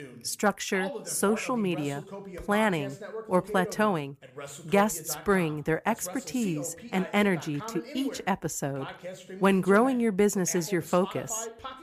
structure, social media, planning, or plateauing, guests bring their expertise and energy to each episode. When growing your business is your focus,